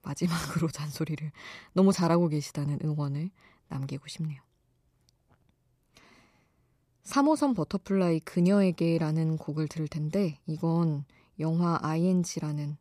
마지막으로 잔소리를 너무 잘하고 계시다는 응원을 남기고 싶네요. 3호선 버터플라이 그녀에게 라는 곡을 들을 텐데, 이건 영화 ING라는